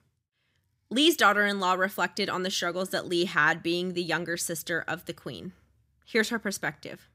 Lee's daughter in law reflected on the struggles that Lee had being the younger sister of the Queen. Here's her perspective